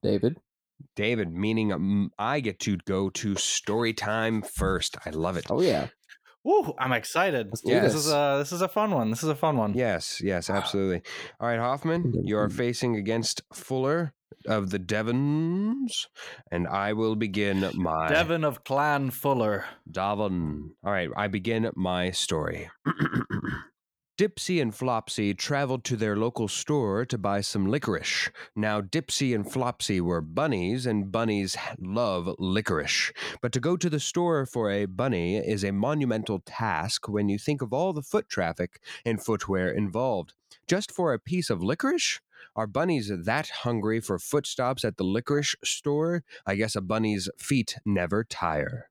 david david meaning i get to go to story time first i love it oh yeah oh i'm excited yes. this. this is a this is a fun one this is a fun one yes yes absolutely all right hoffman you are facing against fuller of the Devons, and I will begin my. Devon of Clan Fuller. Davon. All right, I begin my story. Dipsy and Flopsy traveled to their local store to buy some licorice. Now, Dipsy and Flopsy were bunnies, and bunnies love licorice. But to go to the store for a bunny is a monumental task when you think of all the foot traffic and footwear involved. Just for a piece of licorice? Are bunnies that hungry for footstops at the licorice store? I guess a bunny's feet never tire.